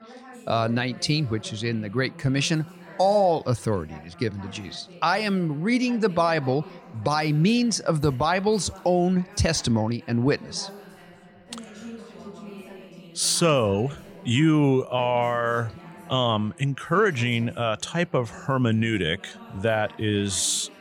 19, which is in the Great Commission. All authority is given to Jesus. I am reading the Bible by means of the Bible's own testimony and witness. So you are um, encouraging a type of hermeneutic that is